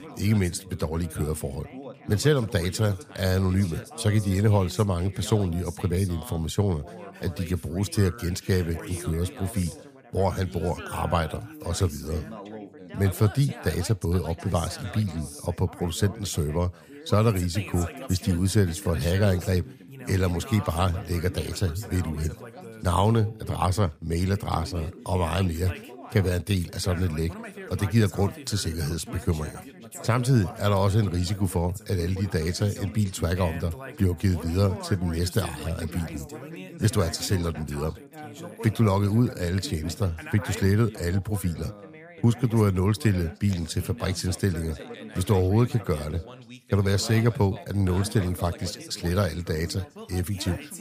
ikke mindst ved dårlige køreforhold. Men selvom data er anonyme, så kan de indeholde så mange personlige og private informationer, at de kan bruges til at genskabe en kørers profil, hvor han bor, arbejder osv. Men fordi data både opbevares i bilen og på producentens server, så er der risiko, hvis de udsættes for et hackerangreb, eller måske bare lægger data ved et uheld. Navne, adresser, mailadresser og meget mere kan være en del af sådan et læg, og det giver grund til sikkerhedsbekymringer. Samtidig er der også en risiko for, at alle de data, en bil tracker om dig, bliver givet videre til den næste ejer af bilen, hvis du altså sælger den videre. Fik du logget ud alle tjenester? Fik du slettet alle profiler? Husker du at nulstille bilen til fabriksindstillinger? Hvis du overhovedet kan gøre det, kan du være sikker på, at en faktisk sletter alle data effektivt